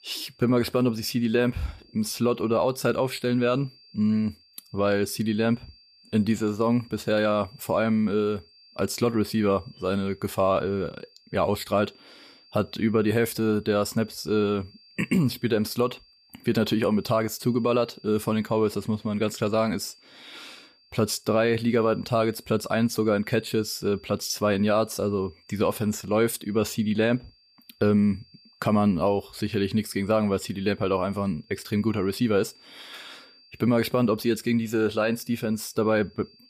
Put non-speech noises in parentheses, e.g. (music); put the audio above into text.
ich bin mal gespannt, ob sie CD Lamp im Slot oder Outside aufstellen werden. Mhm. Weil CD Lamp in dieser Saison bisher ja vor allem äh, als Slot Receiver seine Gefahr äh, ja ausstrahlt. Hat über die Hälfte der Snaps äh, (laughs) später im Slot. Wird natürlich auch mit Tages zugeballert äh, von den Cowboys. Das muss man ganz klar sagen. Ist, Platz 3, Ligaweiten Targets, Platz 1 sogar in Catches, äh, Platz 2 in Yards. Also diese Offense läuft über CD Lamp. Ähm, kann man auch sicherlich nichts gegen sagen, weil CD Lamp halt auch einfach ein extrem guter Receiver ist. Ich bin mal gespannt, ob sie jetzt gegen diese Lions-Defense dabei, b-